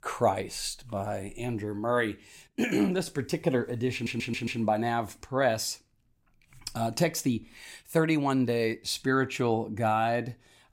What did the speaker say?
christ by andrew murray this particular edition by nav press uh, takes the 31-day spiritual guide.